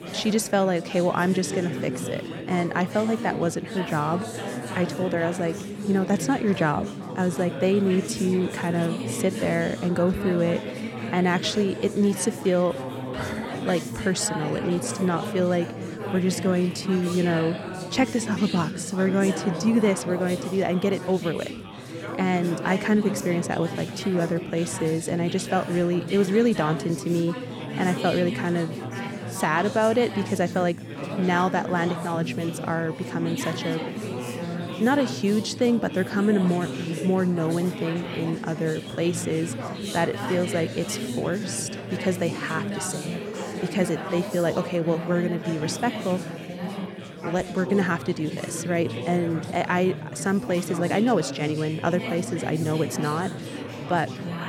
she just felt like okay well i'm just going to fix it and i felt like that wasn't her job i told her i was like you know that's not your job i was like they need to kind of sit there and go through it and actually it needs to feel per- like personal it needs to not feel like we're just going to you know Check this off a box. We're going to do this. We're going to do that and get it over with. And I kind of experienced that with like two other places. And I just felt really, it was really daunting to me. And I felt really kind of sad about it because I felt like now that land acknowledgements are becoming such a, not a huge thing, but they're coming a more, more known thing in other places that it feels like it's forced because they have to say it because it, they feel like, okay, well, if we're going to be respectful, let, we're gonna have to do this right And I some places like I know it's genuine. other places I know it's not but